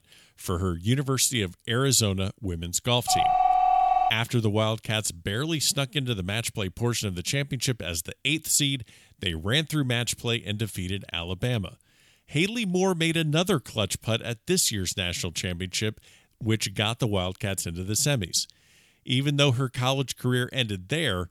for her University of Arizona women's golf team. After the Wildcats barely snuck into the match play portion of the championship as the eighth seed, they ran through match play and defeated Alabama. Haley Moore made another clutch putt at this year's national championship, which got the Wildcats into the semis. Even though her college career ended there,